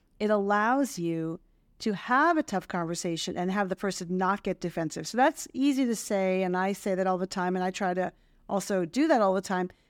it allows you. To have a tough conversation and have the person not get defensive. So that's easy to say, and I say that all the time, and I try to also do that all the time.